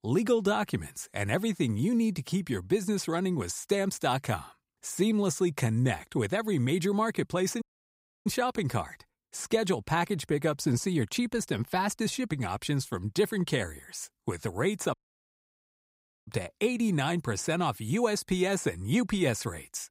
legal documents, and everything you need to keep your business running with Stamps.com seamlessly connect with every major marketplace and shopping cart. Schedule package pickups and see your cheapest and fastest shipping options from different carriers. With rates up to 89% off USPS and UPS rates.